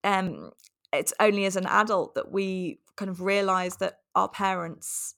it's only as an adult that we kind of realise that our parents